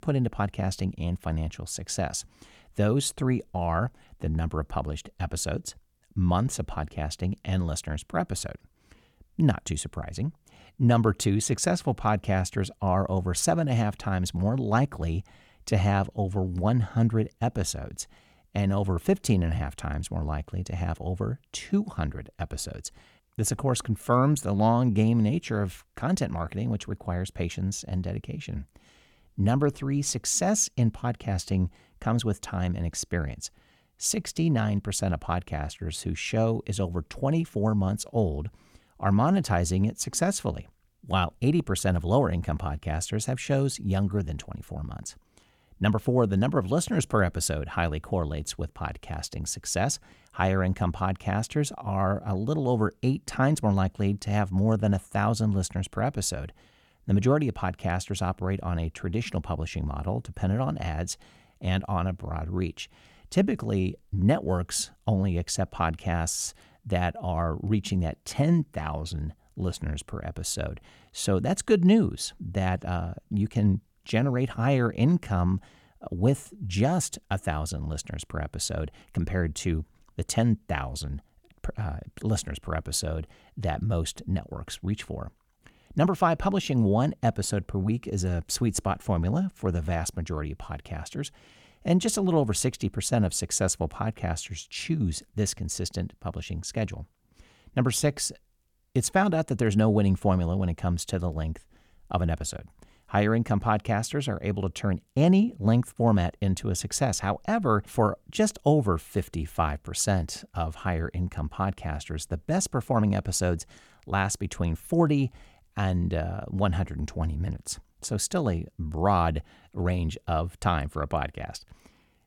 put into podcasting and financial success. Those three are the number of published episodes. Months of podcasting and listeners per episode. Not too surprising. Number two, successful podcasters are over seven and a half times more likely to have over 100 episodes and over 15 and a half times more likely to have over 200 episodes. This, of course, confirms the long game nature of content marketing, which requires patience and dedication. Number three, success in podcasting comes with time and experience. 69% of podcasters whose show is over 24 months old are monetizing it successfully while 80% of lower-income podcasters have shows younger than 24 months number four the number of listeners per episode highly correlates with podcasting success higher income podcasters are a little over eight times more likely to have more than a thousand listeners per episode the majority of podcasters operate on a traditional publishing model dependent on ads and on a broad reach typically networks only accept podcasts that are reaching that 10000 listeners per episode so that's good news that uh, you can generate higher income with just a thousand listeners per episode compared to the 10000 per, uh, listeners per episode that most networks reach for number five publishing one episode per week is a sweet spot formula for the vast majority of podcasters and just a little over 60% of successful podcasters choose this consistent publishing schedule. Number six, it's found out that there's no winning formula when it comes to the length of an episode. Higher income podcasters are able to turn any length format into a success. However, for just over 55% of higher income podcasters, the best performing episodes last between 40 and uh, 120 minutes so still a broad range of time for a podcast